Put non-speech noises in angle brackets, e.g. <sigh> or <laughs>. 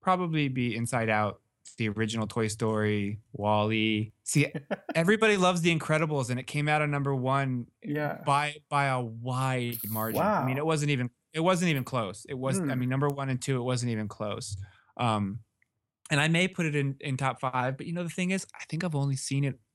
probably be inside out the original toy story wally see <laughs> everybody loves the incredibles and it came out on number one yeah. by by a wide margin wow. i mean it wasn't even it wasn't even close it wasn't hmm. i mean number one and two it wasn't even close um, and i may put it in, in top five but you know the thing is i think i've only seen it